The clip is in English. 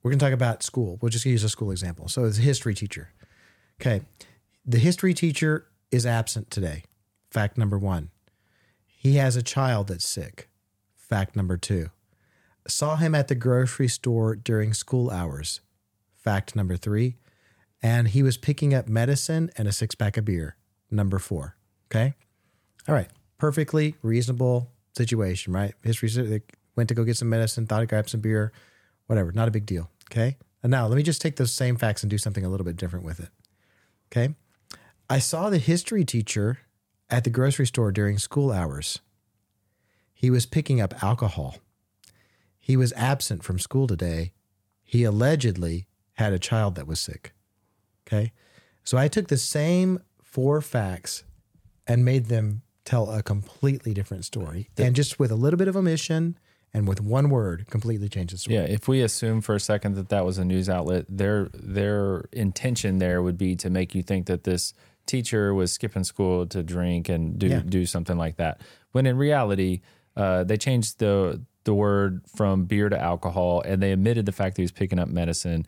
gonna talk about school. We'll just use a school example. So, it's a history teacher. Okay. The history teacher is absent today. Fact number one. He has a child that's sick. Fact number two. Saw him at the grocery store during school hours. Fact number three. And he was picking up medicine and a six pack of beer. Number four. Okay, all right, perfectly reasonable situation, right? History went to go get some medicine, thought I grab some beer, whatever. not a big deal, okay? And now let me just take those same facts and do something a little bit different with it. Okay? I saw the history teacher at the grocery store during school hours. He was picking up alcohol. He was absent from school today. He allegedly had a child that was sick. okay? So I took the same four facts and made them tell a completely different story and just with a little bit of omission and with one word completely changed the story yeah if we assume for a second that that was a news outlet their their intention there would be to make you think that this teacher was skipping school to drink and do, yeah. do something like that when in reality uh, they changed the, the word from beer to alcohol and they omitted the fact that he was picking up medicine